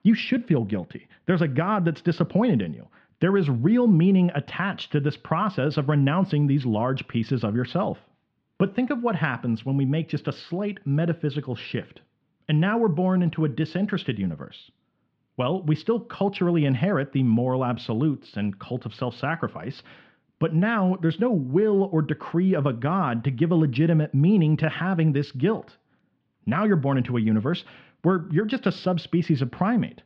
You should feel guilty. There's a God that's disappointed in you. There is real meaning attached to this process of renouncing these large pieces of yourself. But think of what happens when we make just a slight metaphysical shift, and now we're born into a disinterested universe. Well, we still culturally inherit the moral absolutes and cult of self sacrifice, but now there's no will or decree of a god to give a legitimate meaning to having this guilt. Now you're born into a universe where you're just a subspecies of primate.